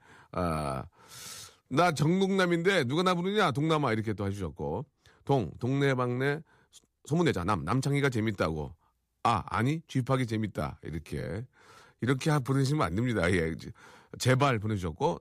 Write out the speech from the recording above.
정동남인데 누가 나 부르냐 동남아 이렇게 또해주셨고동 동네 방네 소문 내자 남 남창희가 재밌다고 아 아니 주입하기 재밌다 이렇게 이렇게 하, 보내시면 안 됩니다 예 제발